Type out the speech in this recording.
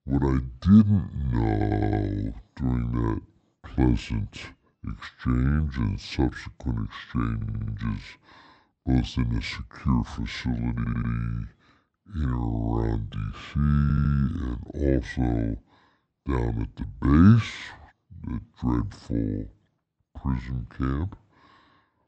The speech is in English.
what I didn't know during that pleasant exchange and subsequent exchanges, both in a secure facility. In or around DC, and also down at the base, that dreadful prison camp.